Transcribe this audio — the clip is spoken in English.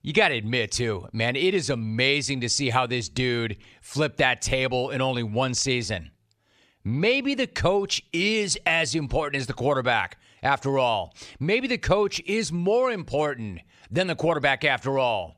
You got to admit, too, man, it is amazing to see how this dude flipped that table in only one season. Maybe the coach is as important as the quarterback after all. Maybe the coach is more important than the quarterback after all.